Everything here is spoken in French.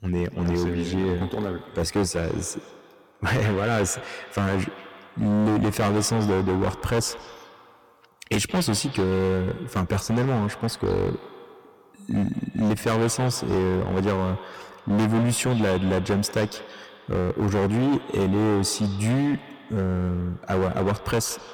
on est, on là, est obligé c'est parce que ça c'est, Ouais, voilà enfin, je, l'effervescence de, de wordpress. et je pense aussi que, enfin, personnellement hein, je pense que l'effervescence et on va dire l'évolution de la jamstack euh, aujourd'hui, elle est aussi due euh, à, à wordpress.